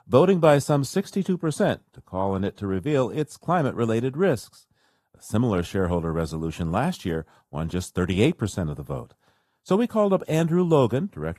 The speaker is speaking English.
voting by some 62 percent to call on it to reveal its climate related risks. A similar shareholder resolution last year won just 38 percent of the vote. So, we called up Andrew Logan,